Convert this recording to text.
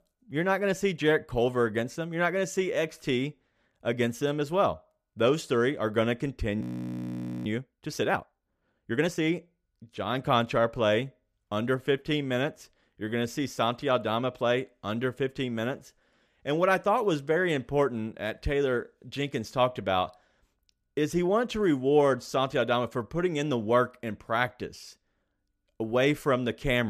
you're not going to see jared culver against them you're not going to see xt against them as well those three are going to continue to sit out you're going to see john conchar play under 15 minutes you're going to see santi aldama play under 15 minutes and what I thought was very important at Taylor Jenkins talked about is he wanted to reward Santi Aldama for putting in the work and practice away from the